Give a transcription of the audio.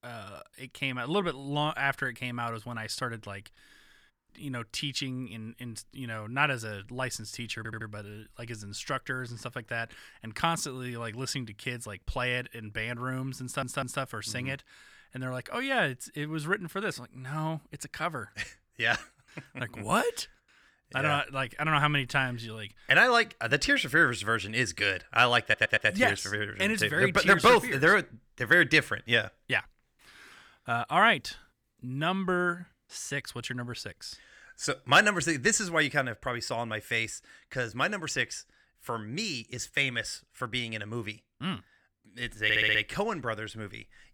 uh, it came out a little bit long after it came out is when I started like, you know, teaching in, in, you know, not as a licensed teacher, but uh, like as instructors and stuff like that. And constantly like listening to kids, like play it in band rooms and stuff or mm-hmm. sing it. And they're like, Oh yeah, it's, it was written for this. I'm like, no, it's a cover. yeah. I'm like what? Yeah. I don't like, I don't know how many times you like, and I like uh, the tears of fear version is good. I like that. Tears Yeah. And too. it's very, but they're, they're both, they're, they're very different. Yeah. Yeah. Uh, all right, number six. What's your number six? So my number six. This is why you kind of probably saw on my face because my number six for me is famous for being in a movie. Mm. It's a Cohen Brothers movie.